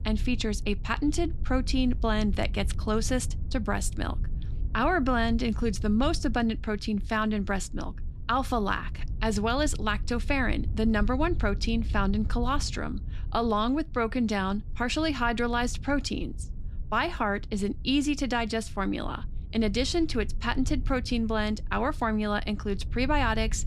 and features a patented protein blend that gets closest to breast milk. Our blend includes the most abundant protein found in breast milk, Alpha Lac, as well as Lactoferrin, the number one protein found in colostrum, along with broken down, partially hydrolyzed proteins. By Heart is an easy to digest formula. In addition to its patented protein blend, our formula includes prebiotics